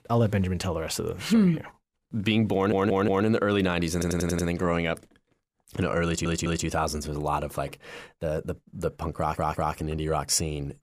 let Benjamin tell the rest of the story this hmm. being born in the early 90s and then growing up in the early 2000s, there was a lot of like the, the, the punk rock and indie rock scene.